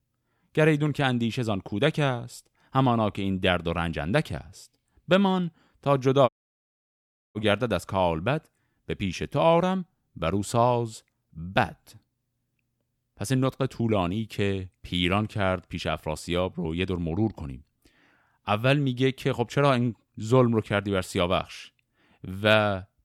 گر ایدون که اندیش زان کودک است همانا که این درد و رنجندک است بمان تا جدا گردد از کال بد به پیش تو آرم و بد پس این نطق طولانی که پیران کرد پیش افراسیاب رو یه دور مرور کنیم اول میگه که خب چرا این ظلم رو کردی بر سیاوخش و